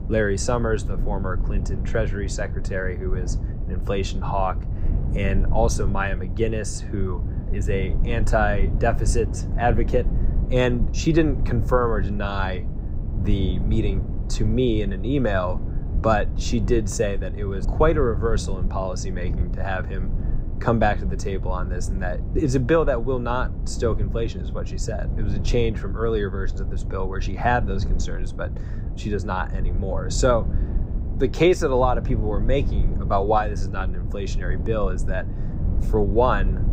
Larry Summers, the former Clinton Treasury Secretary, who is an inflation hawk, and also Maya McGuinness, who is a anti-deficit advocate. And she didn't confirm or deny the meeting to me in an email. But she did say that it was quite a reversal in policymaking to have him come back to the table on this, and that it's a bill that will not stoke inflation, is what she said. It was a change from earlier versions of this bill where she had those concerns, but she does not anymore. So the case that a lot of people were making about why this is not an inflationary bill is that, for one,